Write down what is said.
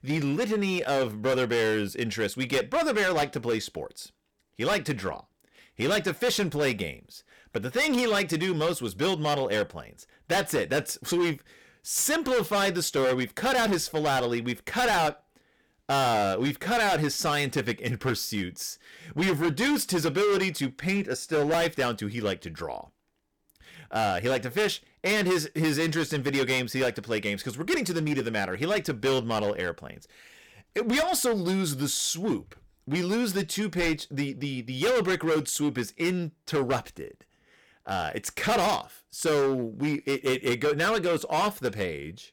the litany of brother bear's interests, we get brother bear liked to play sports. He liked to draw. He liked to fish and play games. But the thing he liked to do most was build model airplanes. That's it. That's so we've simplified the story. We've cut out his philately. We've cut out uh we've cut out his scientific in pursuits. We have reduced his ability to paint a still life down to he liked to draw. Uh he liked to fish and his his interest in video games. He liked to play games because we're getting to the meat of the matter. He liked to build model airplanes. We also lose the swoop. We lose the two page the, the the yellow brick road swoop is interrupted. Uh it's cut off. So we it, it, it go, now it goes off the page.